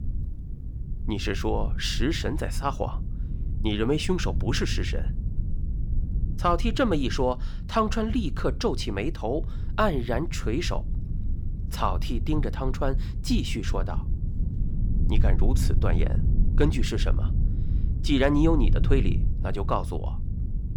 你是说食神在撒谎？你认为凶手不是食神？”草剃这么一说，汤川立刻皱起眉头，黯然垂首。草剃盯着汤川，继续说道：“你敢如此断言？根据是什么？既然你有你的推理，那就告诉我。